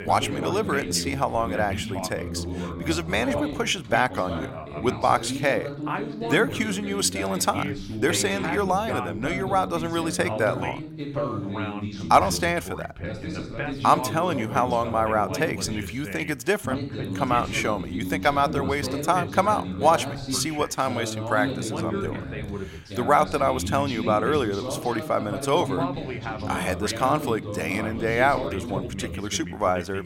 Watch me deliver it and see how long it actually takes. Because if management pushes back on you with box K, they're accusing you of stealing time. They're saying that you're lying to them. No, your route doesn't really take that long. I don't stand for that. I'm telling you how long my route takes and if you think it's different Come out and show me. You think I'm out there wasting time? Come out, watch me. See what time-wasting practices I'm doing. The route that I was telling you about earlier, that was 45 minutes over, I had this conflict day in and day out with this one particular supervisor,